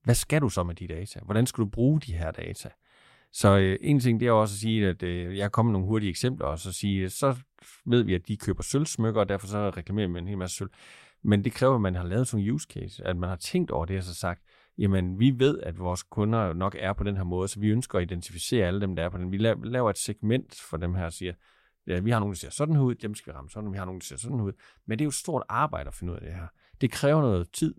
Hvad skal du så med de data? Hvordan skal du bruge de her data? Så øh, en ting, det er også at sige, at øh, jeg kommer nogle hurtige eksempler, og så, sige, så ved vi, at de køber sølvsmykker, og derfor så reklamerer vi en hel masse sølv. Men det kræver, at man har lavet sådan use case, at man har tænkt over det og så sagt, jamen vi ved, at vores kunder nok er på den her måde, så vi ønsker at identificere alle dem, der er på den. Vi laver et segment for dem her og siger, ja, vi har nogen, der ser sådan her ud, dem skal vi ramme sådan, vi har nogen, der ser sådan her ud. Men det er jo stort arbejde at finde ud af det her. Det kræver noget tid,